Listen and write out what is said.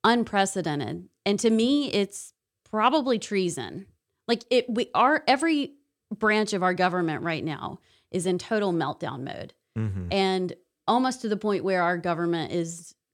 unprecedented and to me it's probably treason like it we are every branch of our government right now is in total meltdown mode mm-hmm. and almost to the point where our government is